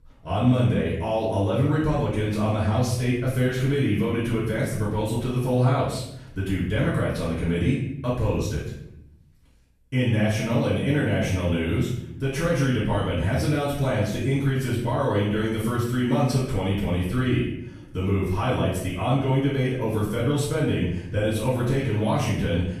On Monday, all 11 Republicans on the House State Affairs Committee voted to advance the proposal to the full House. The two Democrats on the committee opposed it. In national and international news, the Treasury Department has announced plans to increase its borrowing during the first three months of 2023. The move highlights the ongoing debate over federal spending that has overtaken Washington